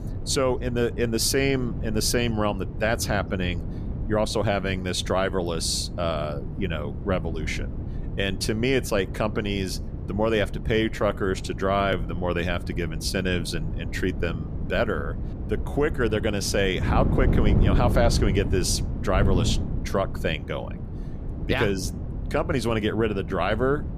So in the in the same in the same realm that that's happening, you're also having this driverless uh, you know revolution. And to me, it's like companies. The more they have to pay truckers to drive, the more they have to give incentives and, and treat them better. The quicker they're going to say, "How quick can we? You know, how fast can we get this driverless truck thing going?" Because yeah. companies want to get rid of the driver